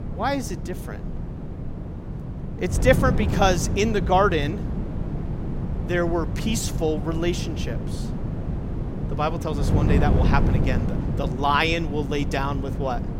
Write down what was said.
why is it different it's different because in the garden there were peaceful relationships the Bible tells us one day that will happen again. The, the lion will lay down with what?